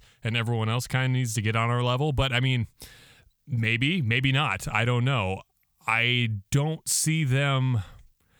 and everyone else kind of needs to get on our level. But I mean, maybe, maybe not. I don't know. I don't see them.